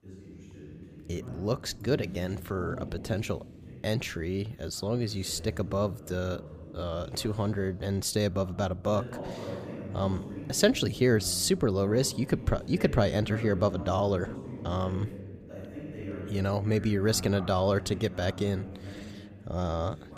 it looks good again for a potential entry as long as you stick above the uh 200 and stay above about a buck um essentially here is super low risk you could pro- you could probably enter here above a dollar um you know maybe you're risking a dollar to get back in